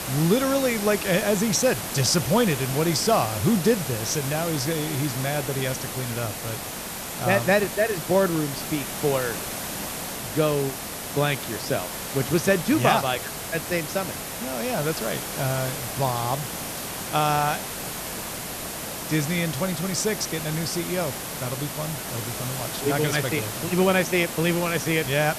literally like as he said disappointed in what he saw. Who did this? And now he's he's mad that he has to clean it up. But um, that, that is that is boardroom speak for. Go blank yourself, which was said to yeah. Bob Iger at the same summit. oh well, yeah, that's right. Uh, Bob. Uh, Disney in 2026 getting a new CEO. That'll be fun. That'll be fun to watch. Believe Not going to speculate. It. Believe it when I see it. Believe it when I see it. Yep,